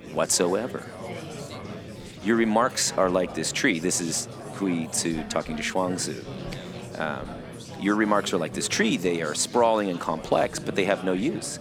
whatsoever. Your remarks are like this tree. This is Hui Tzu talking to Shuang Tzu. Um, your remarks are like this tree. They are sprawling and complex, but they have no use.